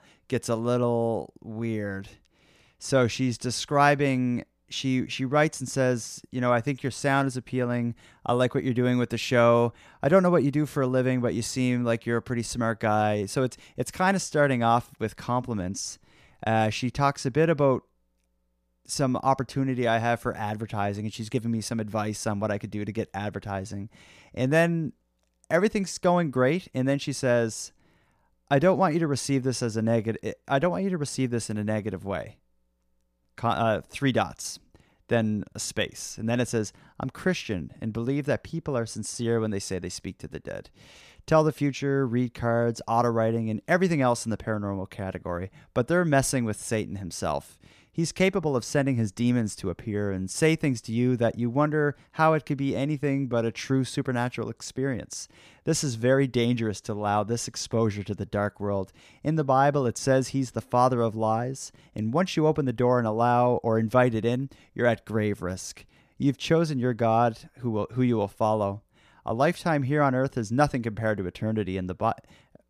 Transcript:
gets a little weird. So she's describing she, she writes and says you know I think your sound is appealing I like what you're doing with the show I don't know what you do for a living but you seem like you're a pretty smart guy so it's, it's kind of starting off with compliments uh, she talks a bit about some opportunity I have for advertising and she's giving me some advice on what I could do to get advertising and then everything's going great and then she says I don't want you to receive this as a neg- I don't want you to receive this in a negative way. Uh, three dots, then a space. And then it says, I'm Christian and believe that people are sincere when they say they speak to the dead. Tell the future, read cards, auto writing, and everything else in the paranormal category, but they're messing with Satan himself. He's capable of sending his demons to appear and say things to you that you wonder how it could be anything but a true supernatural experience. This is very dangerous to allow this exposure to the dark world in the Bible it says he's the father of lies, and once you open the door and allow or invite it in, you're at grave risk. You've chosen your God who will who you will follow. A lifetime here on earth is nothing compared to eternity in